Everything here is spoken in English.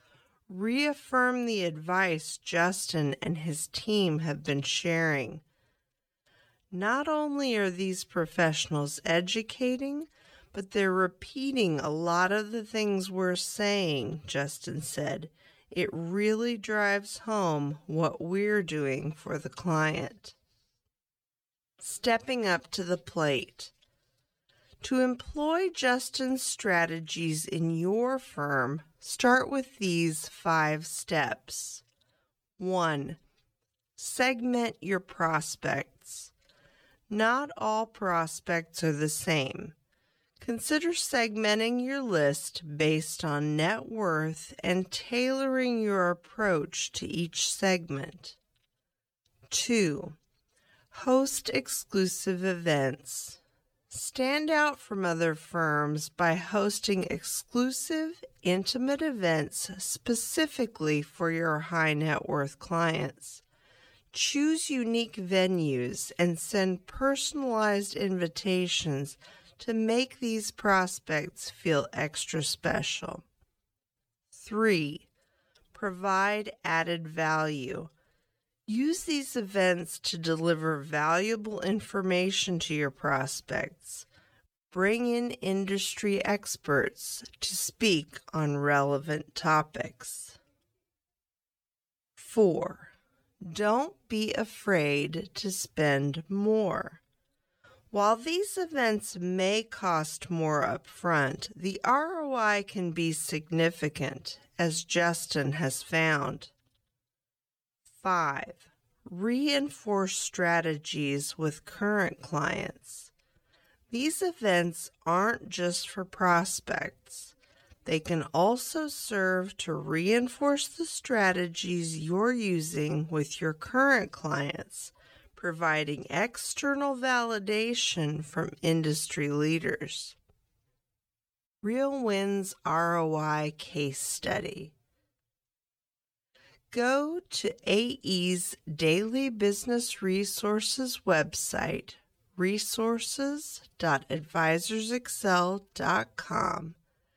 reaffirm the advice Justin and his team have been sharing. Not only are these professionals educating, but they're repeating a lot of the things we're saying, Justin said. It really drives home what we're doing for the client. Stepping up to the plate. To employ Justin's strategies in your firm, start with these five steps. 1. Segment your prospects. Not all prospects are the same. Consider segmenting your list based on net worth and tailoring your approach to each segment. 2. Host exclusive events. Stand out from other firms by hosting exclusive, intimate events specifically for your high net worth clients. Choose unique venues and send personalized invitations to make these prospects feel extra special. 3. Provide added value. Use these events to deliver valuable information to your prospects. Bring in industry experts to speak on relevant topics. 4. Don't be afraid to spend more. While these events may cost more upfront, the ROI can be significant, as Justin has found. 5. Reinforce strategies with current clients. These events aren't just for prospects. They can also serve to reinforce the strategies you're using with your current clients, providing external validation from industry leaders. Real Wins ROI Case Study. Go to AE's daily business resources website, resources.advisorsexcel.com,